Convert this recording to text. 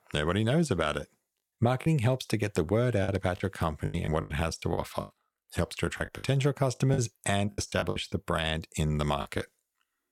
nobody knows about it. Marketing helps to get the word out about your company and what it has to offer. It helps to attract potential customers and establish the brand in the market.